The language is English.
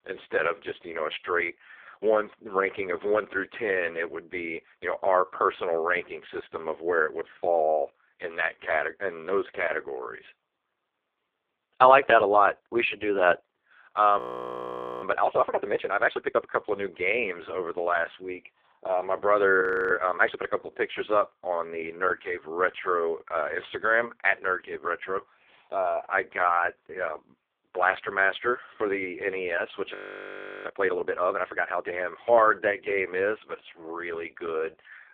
instead of just you know a straight one ranking of one through ten. It would be you know our personal ranking system of where it would fall in that category and those categories. I like that a lot. We should do that. Um, but also, I forgot to mention I've actually picked up a couple of new games over the last week. Uh, my brother, I um, actually put a couple of pictures up on the Nerd Cave Retro uh, Instagram at Nerd Cave Retro. Uh, I got uh, Blaster Master for the NES, which I played a little bit of, and I forgot how damn hard that game is, but it's really good. Uh,